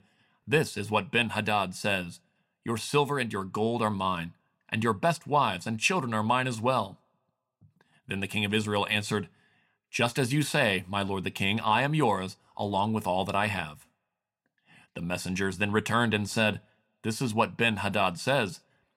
This is what Ben Hadad says. Your silver and your gold are mine, and your best wives and children are mine as well. Then the king of Israel answered, Just as you say, my lord the king, I am yours, along with all that I have. The messengers then returned and said, This is what Ben Hadad says.